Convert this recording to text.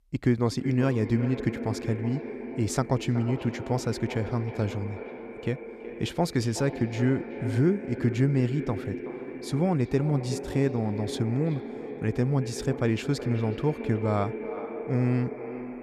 et que dans ces une heure, il y a deux minutes que tu penses qu'à lui et 58 minutes où tu penses à ce que tu vas faire dans ta journée, ok Et je pense que c'est ça que Dieu veut et que Dieu mérite en fait. Souvent, on est tellement distrait dans, dans ce monde, on est tellement distrait par les choses qui nous entourent que bah on